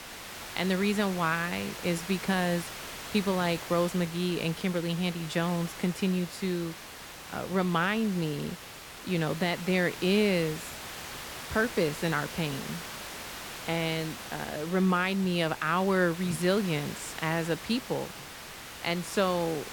And the reason why is because people like Rose McGee and Kimberly Handy Jones continue to uh, remind me, you know, that there is purpose in our pain and uh, remind me of our resilience as a people and so